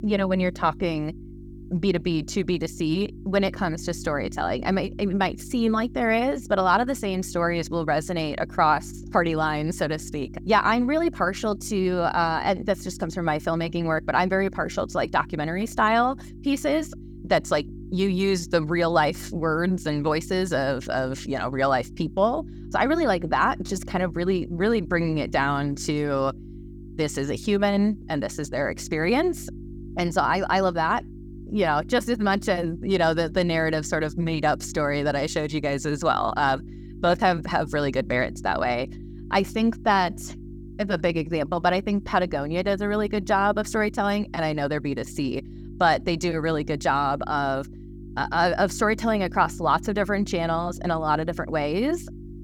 you know when you're talking b2b to b2c when it comes to storytelling i mean it might seem like there is but a lot of the same stories will resonate across party lines so to speak yeah i'm really partial to uh and this just comes from my filmmaking work but i'm very partial to like documentary style pieces that's like you use the real life words and voices of of you know real life people, so I really like that. Just kind of really really bringing it down to this is a human and this is their experience, and so I, I love that. You know just as much as you know the the narrative sort of made up story that I showed you guys as well. Um, both have have really good merits that way. I think that is a big example, but I think Patagonia does a really good job of storytelling, and I know they're B two C, but they do a really good job of of storytelling across lots of different channels in a lot of different ways,